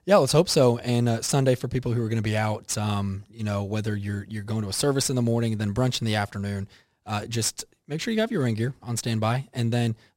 yeah, let's hope so. And uh, Sunday for people who are going to be out, um, you know, whether you're you're going to a service in the morning and then brunch in the afternoon, uh, just make sure you have your rain gear on standby. And then